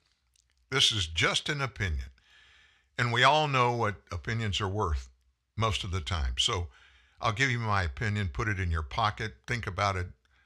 This is just an opinion. And we all know what opinions are worth most of the time. So I'll give you my opinion, put it in your pocket, think about it,